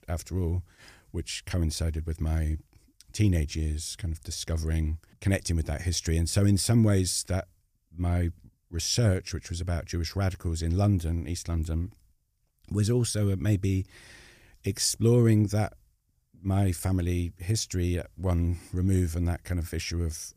after all, which coincided with my teenagers, kind of discovering, connecting with that history. and so in some ways, that my research, which was about jewish radicals in london, east london, was also maybe exploring that my family history at one remove and that kind of issue of